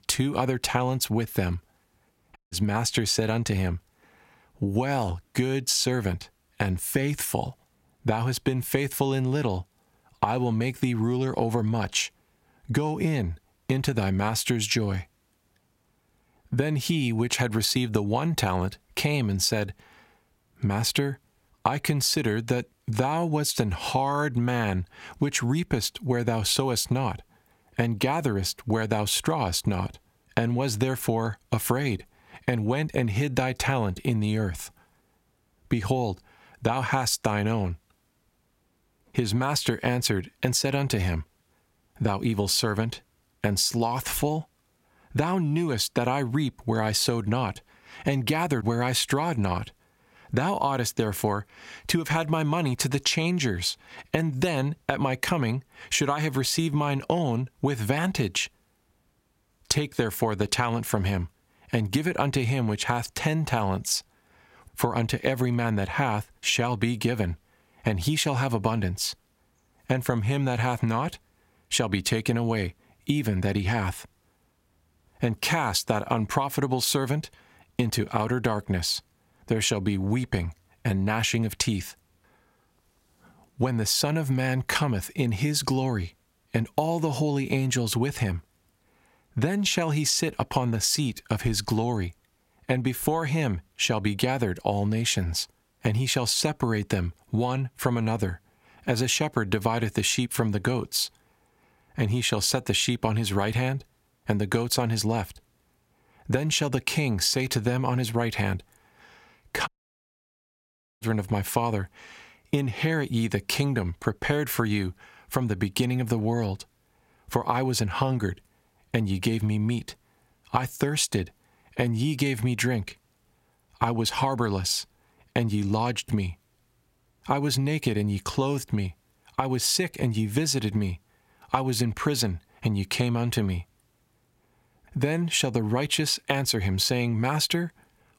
two other talents with them his master said unto him well good servant and faithful thou hast been faithful in little i will make thee ruler over much Go in into thy master's joy. Then he which had received the one talent came and said, Master, I considered that thou wast an hard man, which reapest where thou sowest not, and gatherest where thou strawest not, and was therefore afraid, and went and hid thy talent in the earth. Behold, thou hast thine own. His master answered and said unto him, Thou evil servant, and slothful! Thou knewest that I reap where I sowed not, and gathered where I strawed not. Thou oughtest, therefore, to have had my money to the changers, and then at my coming should I have received mine own with vantage. Take therefore the talent from him, and give it unto him which hath ten talents. For unto every man that hath shall be given, and he shall have abundance. And from him that hath not, Shall be taken away even that he hath, and cast that unprofitable servant into outer darkness. There shall be weeping and gnashing of teeth. When the Son of Man cometh in his glory, and all the holy angels with him, then shall he sit upon the seat of his glory, and before him shall be gathered all nations, and he shall separate them one from another, as a shepherd divideth the sheep from the goats and he shall set the sheep on his right hand and the goats on his left then shall the king say to them on his right hand come children of my father inherit ye the kingdom prepared for you from the beginning of the world. for i was in hungered and ye gave me meat i thirsted and ye gave me drink i was harbourless and ye lodged me i was naked and ye clothed me i was sick and ye visited me. I was in prison, and ye came unto me. Then shall the righteous answer him, saying, Master,